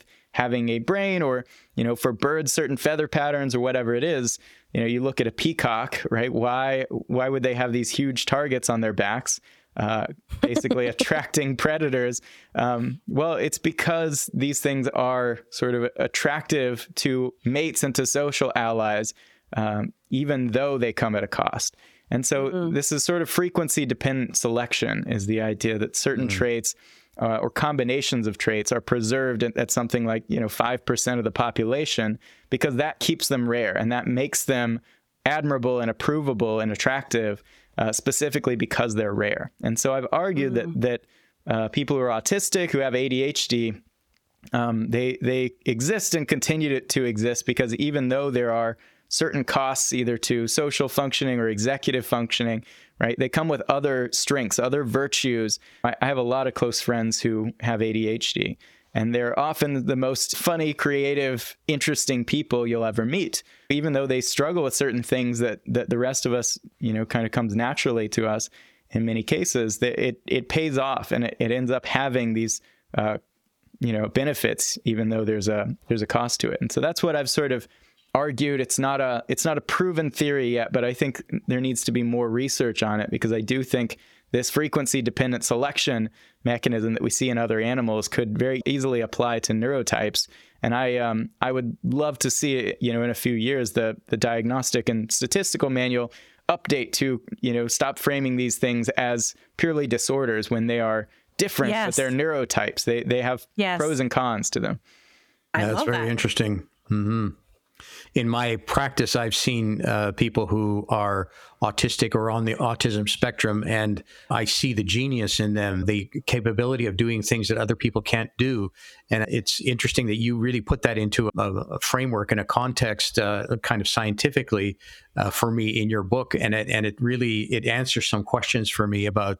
having a brain or you know for birds certain feather patterns or whatever it is you know you look at a peacock right why, why would they have these huge targets on their backs uh, basically attracting predators um, well it's because these things are sort of attractive to mates and to social allies um, even though they come at a cost and so mm-hmm. this is sort of frequency dependent selection is the idea that certain mm. traits uh, or combinations of traits are preserved at, at something like you know 5% of the population because that keeps them rare and that makes them admirable and approvable and attractive uh, specifically because they're rare and so i've argued mm-hmm. that, that uh, people who are autistic who have adhd um, they, they exist and continue to, to exist because even though there are certain costs either to social functioning or executive functioning right they come with other strengths other virtues i, I have a lot of close friends who have adhd and they're often the most funny, creative, interesting people you'll ever meet. Even though they struggle with certain things that, that the rest of us, you know, kind of comes naturally to us in many cases, it, it pays off and it, it ends up having these, uh, you know, benefits even though there's a, there's a cost to it. And so that's what I've sort of argued. It's not, a, it's not a proven theory yet, but I think there needs to be more research on it because I do think this frequency-dependent selection Mechanism that we see in other animals could very easily apply to neurotypes, and I um, I would love to see it, you know in a few years the the diagnostic and statistical manual update to you know stop framing these things as purely disorders when they are different. Yes, but they're neurotypes. They, they have yes. pros and cons to them. I yeah, love that's very that. interesting. Mm-hmm. In my practice, I've seen uh, people who are. Autistic or on the autism spectrum, and I see the genius in them—the capability of doing things that other people can't do. And it's interesting that you really put that into a a framework and a context, uh, kind of scientifically, uh, for me in your book. And and it really it answers some questions for me